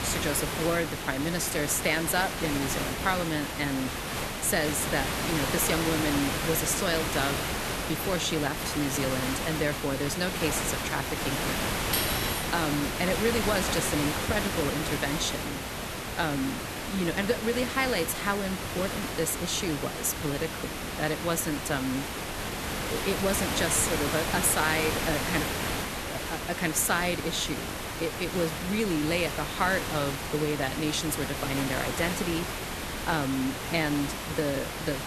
Sir Joseph Ward, the prime minister, stands up in New Zealand Parliament and says that, you know, this young woman was a soiled dove before she left New Zealand and therefore there's no cases of trafficking here. Um, and it really was just an incredible intervention, um, you know, and that really highlights how important this issue was politically, that it wasn't um, it wasn't just sort of a, a side a kind of. A, a kind of side issue. It it was really lay at the heart of the way that nations were defining their identity, um, and the the